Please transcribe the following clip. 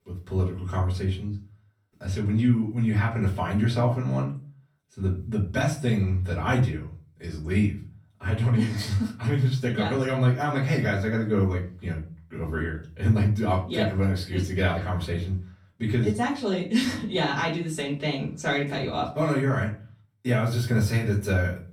with political conversations i said when you when you happen to find yourself in one so the, the best thing that i do is leave I don't even. I don't even stick up. Yeah. Like I'm like I'm like, hey guys, I got to go. Like you know, over here, and like I'll think yep. an excuse to get out of the conversation because it's actually, yeah, I do the same thing. Sorry to cut you off. Oh no, you're all right Yeah, I was just gonna say that uh,